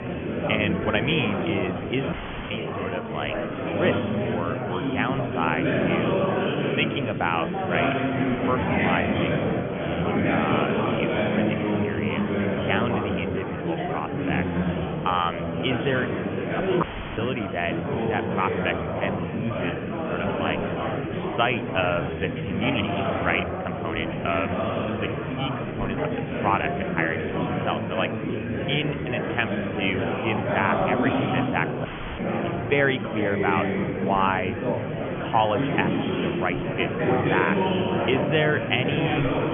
And what I mean is is there any sort of like risk or or downside to thinking about, right, personalizing the uh the enrollment experience down to the individual prospect? Um is there a possibility that that prospect then loses sort of like sight of the community right component of which is a key component of the product that higher education sells so like in an attempt to give zach everything that zach wants be very clear about why college x is the right fit for zach is there any